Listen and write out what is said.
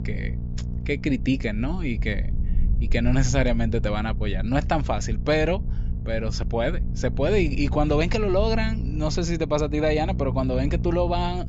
que, que critiquen, ¿no? Y que, y que no necesariamente te van a apoyar. No es tan fácil, pero... Pero se puede, se puede. Y, y cuando ven que lo logran, no sé si te pasa a ti, Dayana, pero cuando ven que tú lo, van,